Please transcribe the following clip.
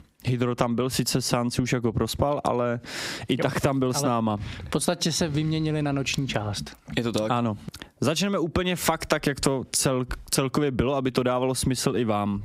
Hydro tam byl, sice Sánci už jako prospal, ale i jo, tak tam byl s náma. V podstatě se vyměnili na noční část. Je to tak? Ano. Začneme úplně fakt tak, jak to cel, celkově bylo, aby to dávalo smysl i vám.